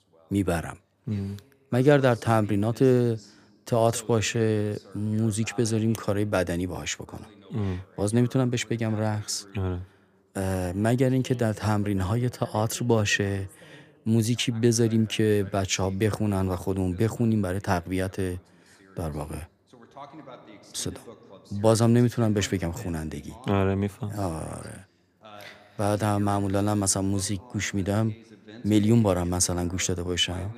میبرم مگر در تمرینات تئاتر باشه موزیک بذاریم کارهای بدنی باهاش بکنم مم. باز نمیتونم بهش بگم رقص آره. مگر اینکه در تمرین های تئاتر باشه موزیکی بذاریم که بچه ها بخونن و خودمون بخونیم برای تقویت در واقع صدا بازم نمیتونم بهش بگم خونندگی آره میفهم آره بعد هم معمولا مثلا موزیک گوش میدم میلیون بارم مثلا گوش داده باشم